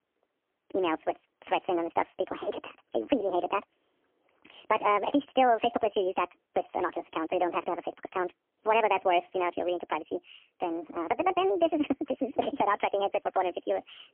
emails with. Threats in them and stuff. People hated that. They really hated that. But um at least still, Facebook lets you use that with an Oculus account, so you don't have to have a Facebook account. Whatever that's worth, you know. If you're really into privacy, then. uh But th- but then this is this is an inside-out tracking headset for four hundred and fifty euros.